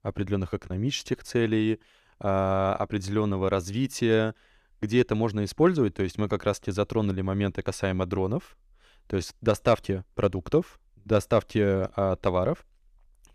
определенных экономических целей, определенного развития, где это можно использовать? То есть мы как раз-таки затронули моменты касаемо дронов, то есть доставки продуктов, доставки товаров